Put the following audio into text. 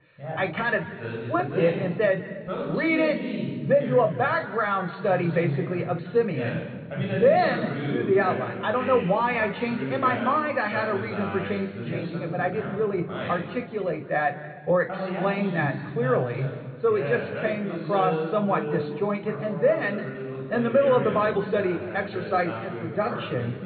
i kind of flipped it and said read it then do a background study basically of simeon then do the outline i don't know why i changed in my mind i had a reason for change, changing it but i didn't really articulate that or explain that clearly so it just came across somewhat disjointed and then in the middle of the bible study exercise introduction